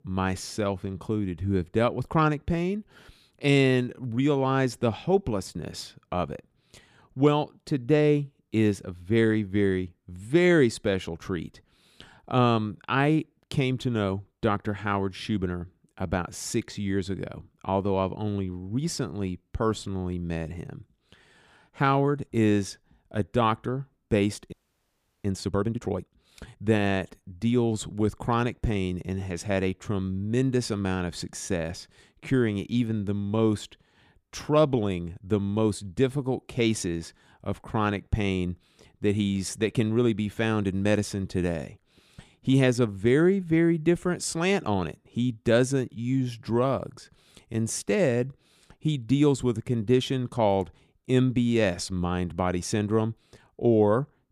myself included, who have dealt with chronic pain and realize the hopelessness of it. Well, today is a very, very, very special treat. Um, I came to know Dr. Howard Schubiner about six years ago, although I've only recently personally met him. Howard is a doctor based in suburban Detroit that deals with chronic pain and has had a tremendous amount of success curing even the most troubling the most difficult cases of chronic pain that he's that can really be found in medicine today. He has a very very different slant on it. He doesn't use drugs. Instead, he deals with a condition called MBS, mind-body syndrome, or